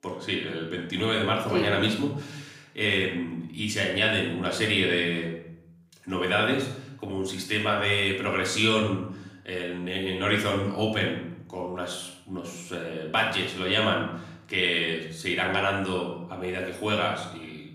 sí, el 29 de marzo, sí. mañana mismo, eh, y se añaden una serie de novedades, como un sistema de progresión en, en Horizon Open, con unas, unos eh, badges, lo llaman, que se irán ganando a medida que juegas y,